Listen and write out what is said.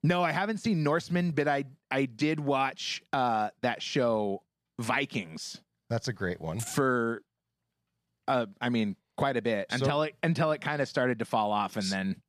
no i haven't seen norseman but i i did watch uh that show vikings that's a great one for uh i mean Quite a bit. Until so, it until it kinda of started to fall off and then